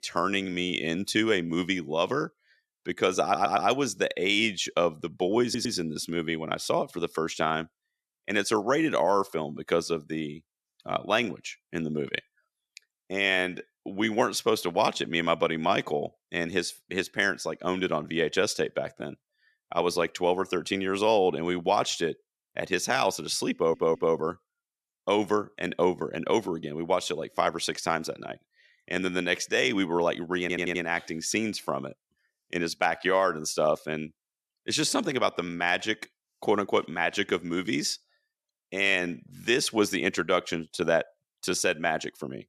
turning me into a movie lover because I was the age of the boys in this movie when I saw it for the first time. And it's a rated R film because of the uh, language in the movie. And we weren't supposed to watch it me and my buddy Michael and his his parents like owned it on VHS tape back then. I was like 12 or 13 years old and we watched it at his house at a sleepover over and over and over again. We watched it like five or six times that night. And then the next day we were like reenacting scenes from it in his backyard and stuff and it's just something about the magic, quote unquote, magic of movies and this was the introduction to that to said magic for me.